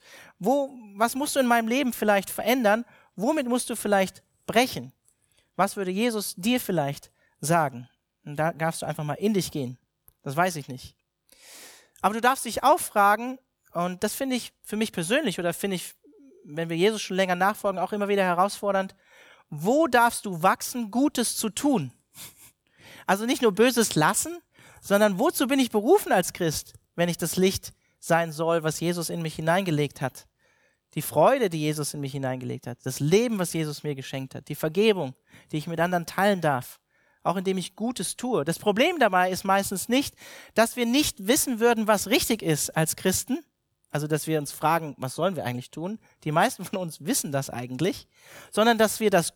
Wo was musst du in meinem Leben vielleicht verändern? Womit musst du vielleicht brechen? Was würde Jesus dir vielleicht sagen? Und da darfst du einfach mal in dich gehen. Das weiß ich nicht. Aber du darfst dich auch fragen, und das finde ich für mich persönlich, oder finde ich, wenn wir Jesus schon länger nachfolgen, auch immer wieder herausfordernd Wo darfst du wachsen, Gutes zu tun? Also nicht nur Böses lassen, sondern wozu bin ich berufen als Christ? Wenn ich das Licht sein soll, was Jesus in mich hineingelegt hat, die Freude, die Jesus in mich hineingelegt hat, das Leben, was Jesus mir geschenkt hat, die Vergebung, die ich mit anderen teilen darf, auch indem ich Gutes tue. Das Problem dabei ist meistens nicht, dass wir nicht wissen würden, was richtig ist als Christen. Also, dass wir uns fragen, was sollen wir eigentlich tun? Die meisten von uns wissen das eigentlich, sondern dass wir das